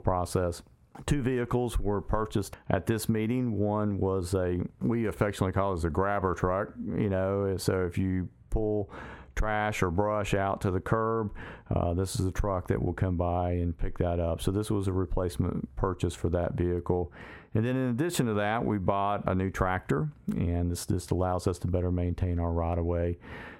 process. Two vehicles were purchased at this meeting. One was a, we affectionately call it a grabber truck. You know, so if you pull trash or brush out to the curb, uh, this is a truck that will come by and pick that up. So, this was a replacement purchase for that vehicle. And then, in addition to that, we bought a new tractor, and this just allows us to better maintain our right of way.